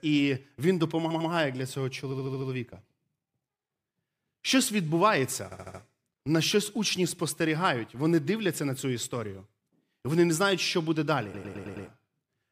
і Він допомагає для цього чоловіка. Щось відбувається. На щось учні спостерігають, вони дивляться на цю історію, вони не знають, що буде далі.